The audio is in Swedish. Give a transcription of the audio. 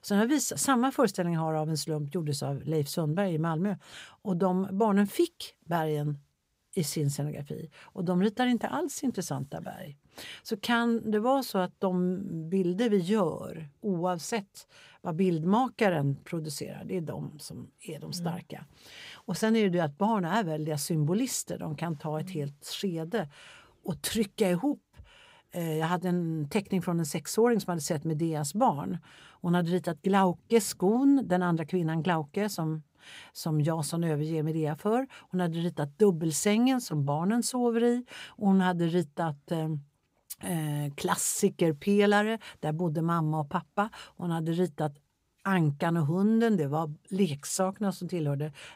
Sen har vi, samma föreställning har av en slump gjordes av Leif Sundberg i Malmö. Och de, Barnen fick bergen i sin scenografi, och de ritar inte alls intressanta berg. Så kan det vara så att de bilder vi gör oavsett vad bildmakaren producerar, det är de som är de starka? Mm. Och sen är det ju att Barn är väldiga symbolister. De kan ta ett helt skede och trycka ihop jag hade en teckning från en sexåring som hade sett Medeas barn. Hon hade ritat Glaukes skon, den andra kvinnan Glauke som, som Jason överger Medea för. Hon hade ritat dubbelsängen som barnen sover i. Hon hade ritat eh, klassikerpelare, där bodde mamma och pappa. Hon hade ritat ankan och hunden. Det var leksakerna som tillhörde